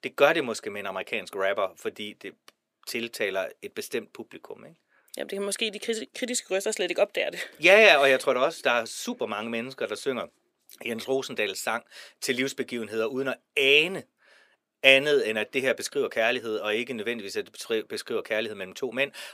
Det gør det måske med en amerikansk rapper, fordi det tiltaler et bestemt publikum. Ikke? Ja, det kan måske de kritiske røster slet ikke op det. Ja, ja, og jeg tror da også, der er super mange mennesker, der synger Jens Rosendals sang til livsbegivenheder, uden at ane andet, end at det her beskriver kærlighed, og ikke nødvendigvis, at det beskriver kærlighed mellem to mænd.